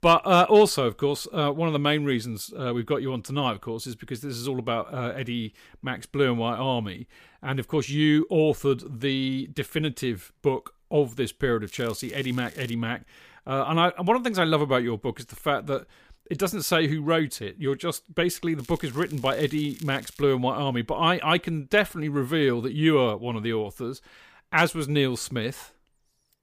But uh, also, of course, uh, one of the main reasons uh, we've got you on tonight, of course, is because this is all about uh, Eddie Mac's Blue and White Army, and of course, you authored the definitive book of this period of Chelsea, Eddie Mac. Eddie Mac, uh, and, and one of the things I love about your book is the fact that. It doesn't say who wrote it. You're just basically the book is written by Eddie, Max, Blue, and White Army. But I, I can definitely reveal that you are one of the authors, as was Neil Smith,